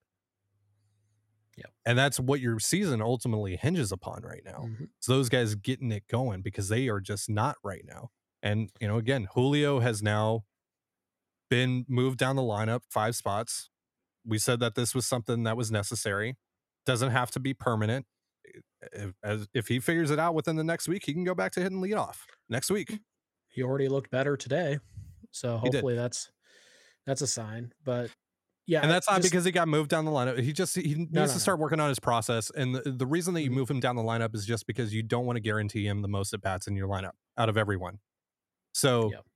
yeah, and that's what your season ultimately hinges upon right now. It's mm-hmm. so those guys getting it going because they are just not right now. And you know, again, Julio has now been moved down the lineup five spots. We said that this was something that was necessary. Doesn't have to be permanent. As if, if he figures it out within the next week, he can go back to hitting leadoff. Next week, he already looked better today. So hopefully, that's that's a sign. But. Yeah, and that's not just, because he got moved down the lineup. He just he no, needs no, to no. start working on his process. And the, the reason that you move him down the lineup is just because you don't want to guarantee him the most at bats in your lineup out of everyone. So